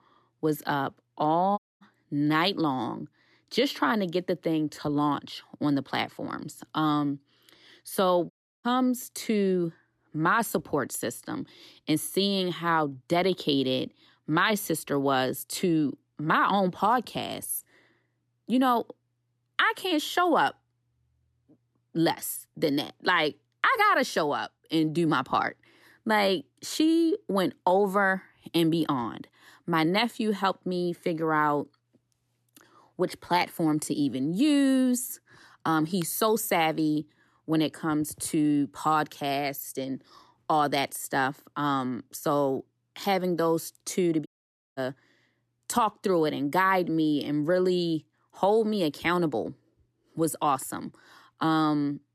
was up all Night long, just trying to get the thing to launch on the platforms. Um, so, when comes to my support system and seeing how dedicated my sister was to my own podcast, you know, I can't show up less than that. Like, I gotta show up and do my part. Like, she went over and beyond. My nephew helped me figure out. Which platform to even use. Um, he's so savvy when it comes to podcasts and all that stuff. Um, so, having those two to be to talk through it and guide me and really hold me accountable was awesome. Um,